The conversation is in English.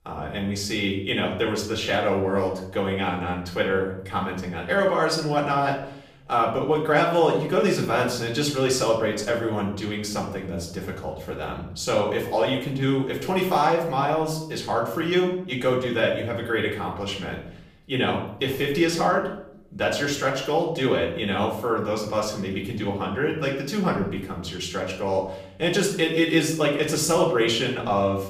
Uh, and we see, you know, there was the shadow world going on on Twitter, commenting on arrow bars and whatnot. Uh, but what gravel you go to these events and it just really celebrates everyone doing something that's difficult for them so if all you can do if 25 miles is hard for you you go do that you have a great accomplishment you know if 50 is hard that's your stretch goal do it you know for those of us who maybe can do 100 like the 200 becomes your stretch goal And it just it it is like it's a celebration of